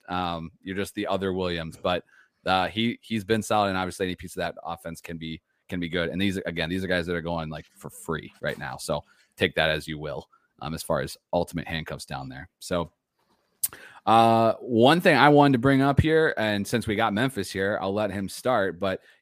Um, you're just the other Williams. But uh, he he's been solid, and obviously, any piece of that offense can be can be good. And these again, these are guys that are going like for free right now. So take that as you will. Um, as far as ultimate handcuffs down there, so. Uh, one thing I wanted to bring up here, and since we got Memphis here, I'll let him start. But